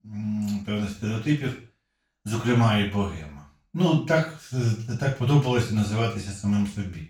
певних стереотипів, зокрема і Богема. Ну, так, так подобалося називатися самим собі.